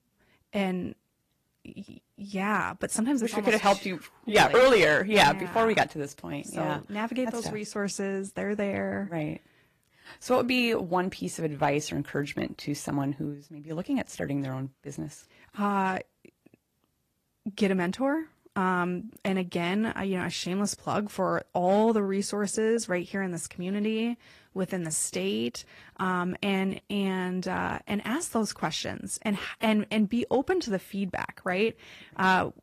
And y- yeah, but sometimes I wish I it could have helped you, like, yeah, earlier, yeah, yeah, before we got to this point. So yeah. navigate that's those tough. resources; they're there, right? So, what would be one piece of advice or encouragement to someone who's maybe looking at starting their own business? Uh, get a mentor, um, and again, uh, you know, a shameless plug for all the resources right here in this community, within the state, um, and and uh, and ask those questions, and and and be open to the feedback. Right, uh,